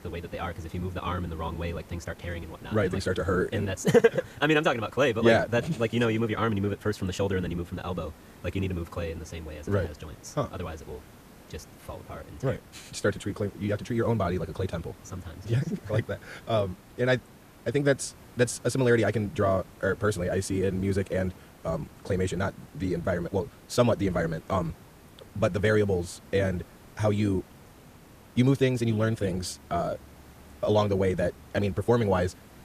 the way that they are because if you move the arm in the wrong way, like things start tearing and whatnot. Right, like, they start to hurt. And, and that's, I mean, I'm talking about clay, but like, yeah. that, like, you know, you move your arm and you move it first from the shoulder and then you move from the elbow. Like, you need to move clay in the same way as if right. it has joints. Huh. Otherwise, it will just fall apart and right you start to treat clay you have to treat your own body like a clay temple sometimes yeah yes. I like that um and i i think that's that's a similarity i can draw or personally i see in music and um claymation not the environment well somewhat the environment um but the variables and how you you move things and you learn things uh, along the way that i mean performing wise